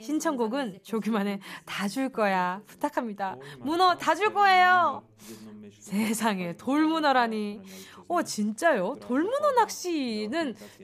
신청곡은 조기만에 다줄 거야. 부탁합니다. 문어 다줄 거예요! 세상에 돌문어라니. 어 진짜요? 돌문어 낚시는